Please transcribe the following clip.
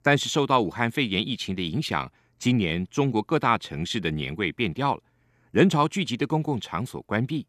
但是受到武汉肺炎疫情的影响。今年中国各大城市的年味变调了，人潮聚集的公共场所关闭